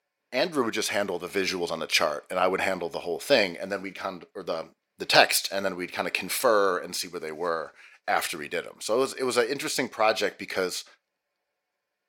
Andrew would just handle the visuals on the chart and I would handle the whole thing and then we'd kind of, or the the text and then we'd kind of confer and see where they were after we did them. So it was it was an interesting project because